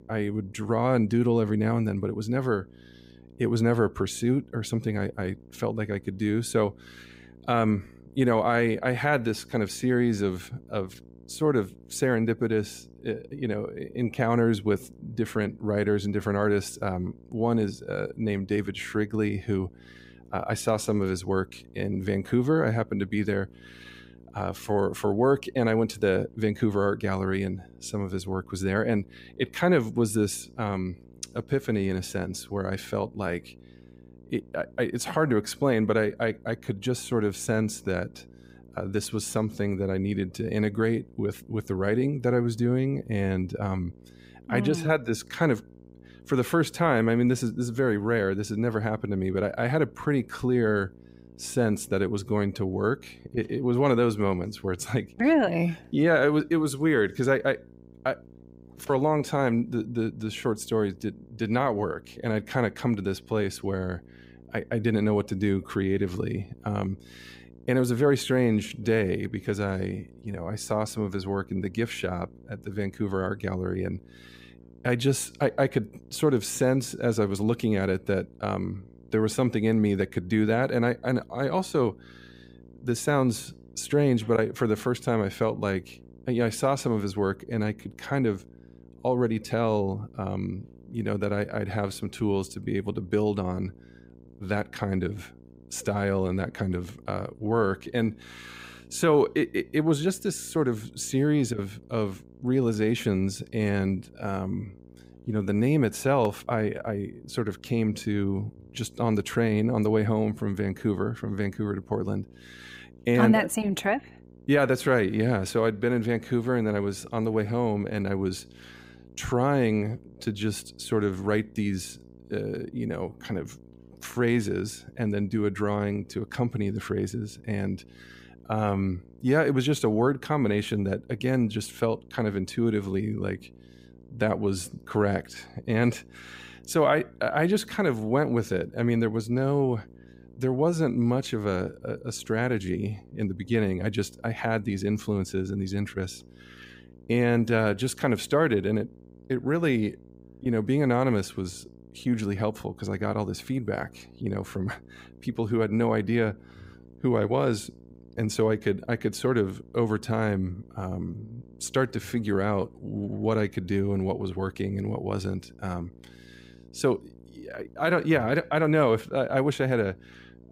I would draw and doodle every now and then, but it was never it was never a pursuit or something I, I felt like I could do. So, um, you know, I I had this kind of series of of. Sort of serendipitous uh, you know encounters with different writers and different artists. Um, one is uh, named David Shrigley, who uh, I saw some of his work in Vancouver. I happened to be there uh, for for work and I went to the Vancouver Art Gallery and some of his work was there and it kind of was this um, epiphany in a sense where I felt like it, I, I, it's hard to explain, but I, I I could just sort of sense that. Uh, this was something that I needed to integrate with, with the writing that I was doing. And, um, mm. I just had this kind of for the first time. I mean, this is, this is very rare. This has never happened to me, but I, I had a pretty clear sense that it was going to work. It, it was one of those moments where it's like, really? Yeah. It was, it was weird. Cause I, I, I, for a long time, the, the, the short stories did, did not work. And I'd kind of come to this place where I, I didn't know what to do creatively. Um, and it was a very strange day because I, you know, I saw some of his work in the gift shop at the Vancouver Art Gallery, and I just I, I could sort of sense as I was looking at it that um, there was something in me that could do that. And I and I also this sounds strange, but I, for the first time I felt like you know, I saw some of his work, and I could kind of already tell, um, you know, that I, I'd have some tools to be able to build on that kind of style and that kind of uh work and so it, it was just this sort of series of of realizations and um you know the name itself i i sort of came to just on the train on the way home from Vancouver from Vancouver to Portland and On that same trip? Yeah, that's right. Yeah. So I'd been in Vancouver and then I was on the way home and I was trying to just sort of write these uh you know kind of phrases and then do a drawing to accompany the phrases and um yeah it was just a word combination that again just felt kind of intuitively like that was correct and so i i just kind of went with it i mean there was no there wasn't much of a a strategy in the beginning i just i had these influences and these interests and uh just kind of started and it it really you know being anonymous was Hugely helpful because I got all this feedback, you know, from people who had no idea who I was, and so I could I could sort of over time um, start to figure out what I could do and what was working and what wasn't. Um, so I don't, yeah, I don't, I don't know if I, I wish I had a,